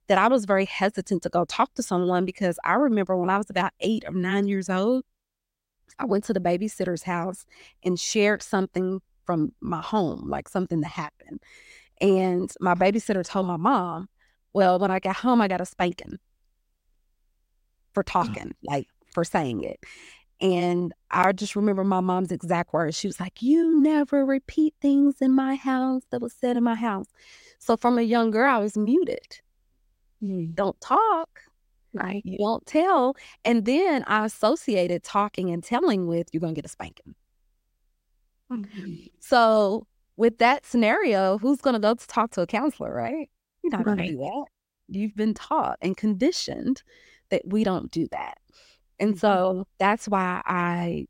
That I was very hesitant to go talk to someone because I remember when I was about eight or nine years old, I went to the babysitter's house and shared something from my home, like something that happened. And my babysitter told my mom, Well, when I got home, I got a spanking for talking, like for saying it. And I just remember my mom's exact words. She was like, you never repeat things in my house that was said in my house. So from a young girl, I was muted. Mm-hmm. Don't talk. Right. You won't tell. And then I associated talking and telling with, you're going to get a spanking. Mm-hmm. So with that scenario, who's going to go to talk to a counselor, right? You're not going right. to do that. You've been taught and conditioned that we don't do that. And mm-hmm. so that's why I